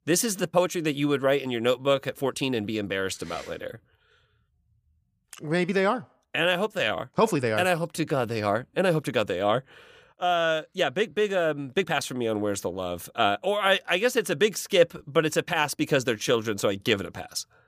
This is the poetry that you would write in your notebook at 14 and be embarrassed about later. Maybe they are. And I hope they are. Hopefully they are. And I hope to God they are. And I hope to God they are. Uh, yeah, big, big, um, big pass for me on Where's the Love? Uh, or I, I guess it's a big skip, but it's a pass because they're children. So I give it a pass.